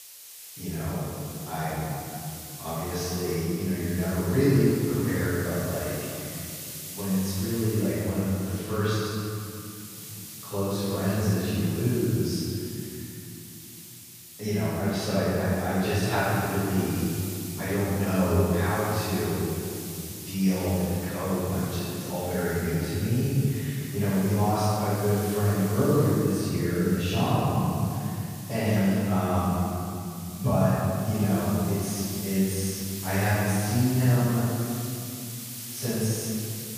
you know, I'm obviously, you know, you're never really prepared. But like when it's really like one of the first close friends that you lose you know i so I, I i just haven't really i don't know how to deal and cope i'm just it's all very new to me you know we lost a good friend earlier this year nisham and yeah. um but you know it's it's i hadn't seen him since